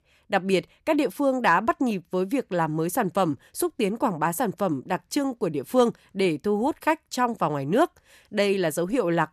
đặc biệt các địa phương đã bắt nhịp với việc làm mới sản phẩm xúc tiến quảng bá sản phẩm đặc trưng của địa phương để thu hút khách trong và ngoài nước đây là dấu hiệu lạc